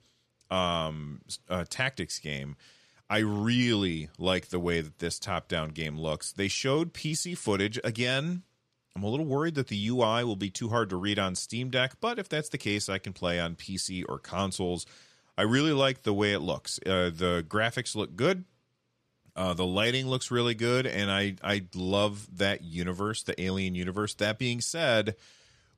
um, uh, tactics game. I really like the way that this top down game looks. They showed PC footage again. I'm a little worried that the UI will be too hard to read on Steam Deck, but if that's the case, I can play on PC or consoles. I really like the way it looks. Uh, The graphics look good. Uh, The lighting looks really good. And I I love that universe, the alien universe. That being said,